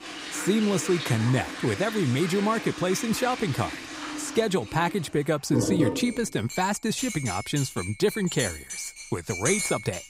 Seamlessly connect with every major marketplace and shopping cart. Schedule package pickups and see your cheapest and fastest shipping options from different carriers. With rates up to